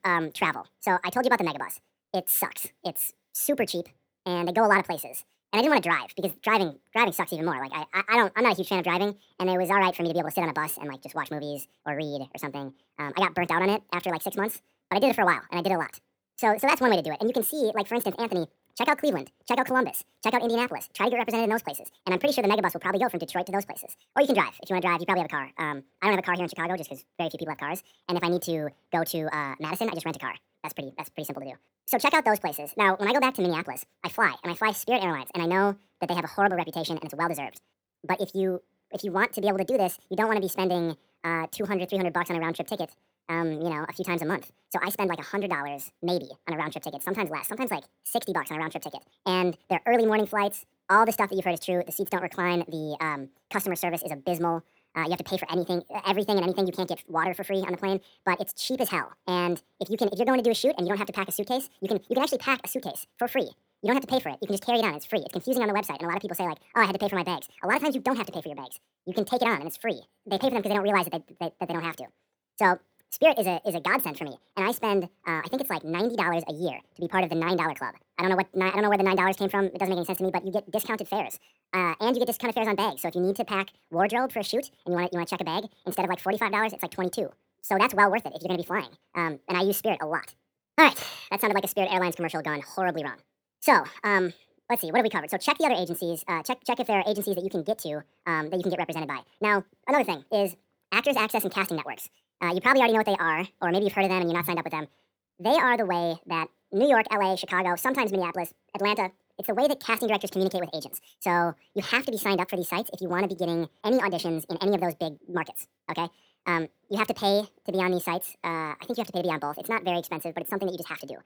um, travel. So I told you about the Megabus, it sucks. It's super cheap, and they go a lot of places. And I didn't want to drive because driving driving sucks even more like I, I i don't i'm not a huge fan of driving and it was all right for me to be able to sit on a bus and like just watch movies or read or something um, i got burnt out on it after like six months but i did it for a while and i did it a lot so so that's one way to do it and you can see like for instance anthony check out cleveland check out columbus check out indianapolis try to get represented in those places and i'm pretty sure the megabus will probably go from detroit to those places or you can drive. If you want to drive, you probably have a car. Um, I don't have a car here in Chicago, just because very few people have cars. And if I need to go to uh, Madison, I just rent a car. That's pretty. That's pretty simple to do. So check out those places. Now, when I go back to Minneapolis, I fly, and I fly Spirit Airlines, and I know that they have a horrible reputation, and it's well deserved. But if you if you want to be able to do this, you don't want to be spending. Uh, 200, 300 bucks on a round trip ticket, um, you know, a few times a month. So I spend like $100 maybe on a round trip ticket, sometimes less, sometimes like 60 bucks on a round trip ticket. And there are early morning flights. All the stuff that you've heard is true. The seats don't recline. The um, customer service is abysmal. Uh, you have to pay for anything, everything and anything. You can't get water for free on the plane, but it's cheap as hell. And if you can, if you're going to do a shoot and you don't have to pack a suitcase, you can, you can actually pack a suitcase for free. You don't have to pay for it. You can just carry it on. And it's free. It's confusing on the website. And a lot of people say like, oh, I had to pay for my bags. A lot of times you don't have to pay for your bags. You can take it on and it's free. They pay for them because they don't realize that they, they, that they don't have to. So spirit is a, is a godsend for me. And I spend, uh, I think it's like $90 a year. To be part of the nine dollar club, I don't know what ni- I don't know where the nine dollars came from. It doesn't make any sense to me. But you get discounted fares, uh, and you get discounted fares on bags. So if you need to pack wardrobe for a shoot and you want to you want to check a bag instead of like forty five dollars, it's like twenty two. So that's well worth it if you're going to be flying. Um, and I use Spirit a lot. All right, that sounded like a Spirit Airlines commercial gone horribly wrong. So. um. Let's see what have we covered? so check the other agencies uh check check if there are agencies that you can get to um, that you can get represented by now, another thing is actors access and casting networks uh you probably already know what they are or maybe you've heard of them and you're not signed up with them. They are the way that new york l a chicago sometimes minneapolis atlanta it's the way that casting directors communicate with agents so you have to be signed up for these sites if you wanna be getting any auditions in any of those big markets, okay? Um, you have to pay to be on these sites. Uh, I think you have to pay to be on both. It's not very expensive, but it's something that you just have to do.